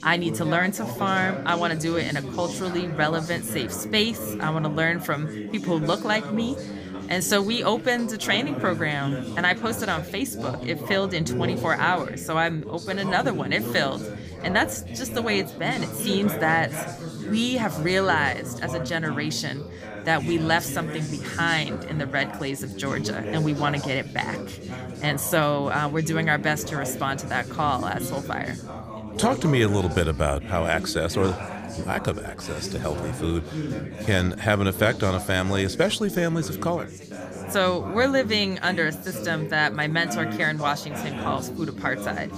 i need to learn to farm i want to do it in a culturally relevant safe space i want to learn from people who look like me and so we opened a training program and i posted on facebook it filled in 24 hours so i'm open another one it filled and that's just the way it's been it seems that we have realized as a generation that we left something behind in the red clays of Georgia and we want to get it back. And so uh, we're doing our best to respond to that call at Soulfire. Talk to me a little bit about how access or lack of access to healthy food can have an effect on a family, especially families of color. So we're living under a system that my mentor, Karen Washington, calls food apartheid.